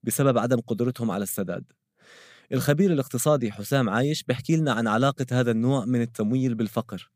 بسبب عدم قدرتهم على السداد الخبير الاقتصادي حسام عايش بيحكي لنا عن علاقة هذا النوع من التمويل بالفقر